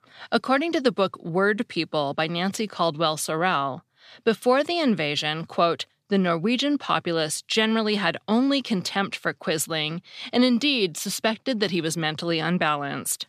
According to the book Word People by Nancy Caldwell Sorrell, before the invasion, quote, the Norwegian populace generally had only contempt for Quisling and indeed suspected that he was mentally unbalanced.